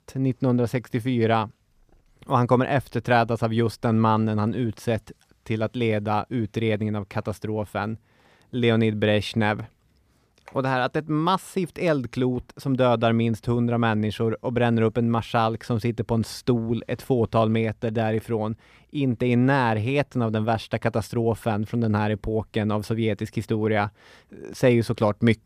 1964 och han kommer efterträdas av just den mannen han utsett till att leda utredningen av katastrofen, Leonid Brezhnev Och det här att ett massivt eldklot som dödar minst hundra människor och bränner upp en marskalk som sitter på en stol ett fåtal meter därifrån inte i närheten av den värsta katastrofen från den här epoken av sovjetisk historia säger ju såklart